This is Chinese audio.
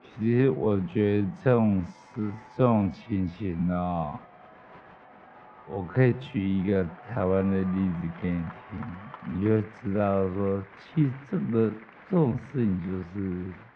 。其实我觉得这种事这种情形呢、哦，我可以举一个台湾的例子给你听，你会知道说，其实这个这种事情就是。